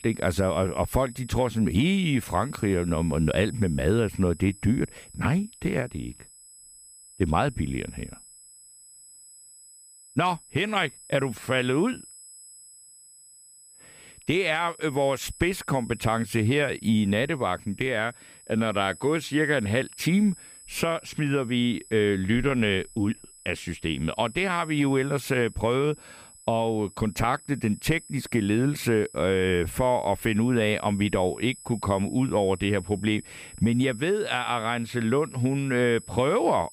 Ikke? Altså, og, og folk, de tror sådan, i Frankrig og, og, og alt med mad og sådan noget det er dyrt. Nej, det er det ikke. Det er meget billigere end her. Nå, Henrik, er du faldet ud? Det er vores spidskompetence her i nattevagten. det er, at når der er gået cirka en halv time, så smider vi øh, lytterne ud af systemet. Og det har vi jo ellers øh, prøvet og kontakte den tekniske ledelse øh, for at finde ud af, om vi dog ikke kunne komme ud over det her problem. Men jeg ved, at Arance Lund, hun øh, prøver at